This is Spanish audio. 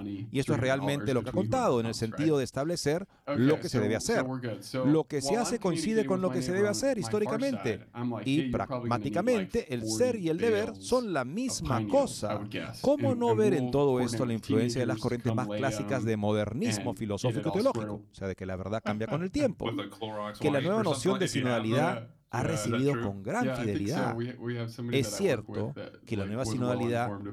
Y esto es realmente lo que ha contado, en el sentido de establecer lo que se debe hacer. Lo que se hace coincide con lo que se debe hacer históricamente. Y pragmáticamente el ser y el deber son la misma cosa. ¿Cómo no ver en todo esto la influencia de las corrientes más clásicas de modernismo filosófico y teológico? O sea, de que la verdad cambia con el tiempo. Que la nueva noción de sinodalidad ha recibido con gran fidelidad. Es cierto que la nueva sinodalidad